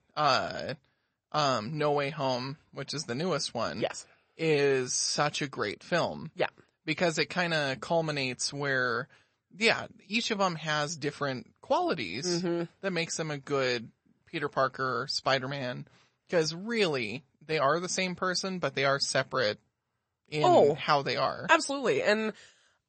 uh um No Way Home, which is the newest one, yes. is such a great film. Yeah. Because it kind of culminates where yeah, each of them has different qualities mm-hmm. that makes them a good Peter Parker, or Spider-Man. Because really, they are the same person, but they are separate in oh, how they are. Absolutely. And